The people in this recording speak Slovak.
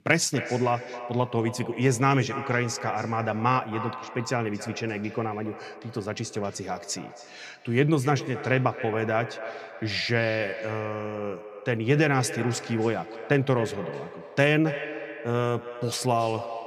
presne podľa, podľa toho výcviku. Je známe, že ukrajinská armáda má jednotky špeciálne vycvičené k vykonávaniu týchto začisťovacích akcií. Tu jednoznačne treba povedať, že e, ten jedenáctý ruský vojak, tento rozhodol, ako ten e, poslal